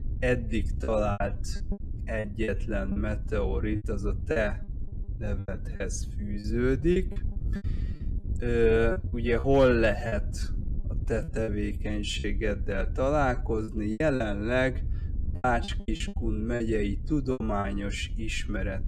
eddig talált egyetlen meteorit, az a te nevedhez fűződik. Ugye hol lehet a te tevékenységeddel találkozni? Jelenleg Bács-Kiskun megyei tudományos